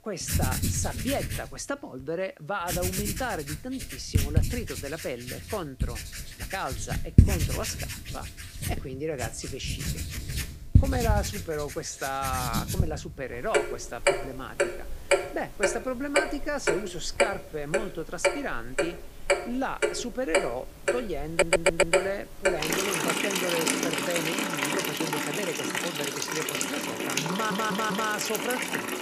questa sabbietta, questa polvere va ad aumentare di tantissimo l'attrito della pelle contro la calza e contro la scarpa e quindi, ragazzi, vesciche. Come la, supero questa, come la supererò questa problematica? Beh, questa problematica, se uso scarpe molto traspiranti, la supererò. Togliendole, pulendole, sbattendole per bene in giro, facendo cadere questa polvere che si deposita sopra, ma